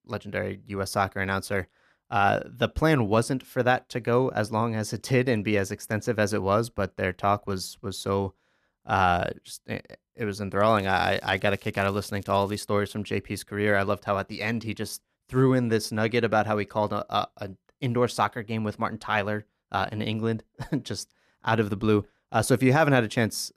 legendary us soccer announcer uh, the plan wasn't for that to go as long as it did and be as extensive as it was but their talk was, was so uh, just, it was enthralling I, I got a kick out of listening to all these stories from jp's career i loved how at the end he just threw in this nugget about how he called an a, a indoor soccer game with martin tyler uh, in england just out of the blue uh, so if you haven't had a chance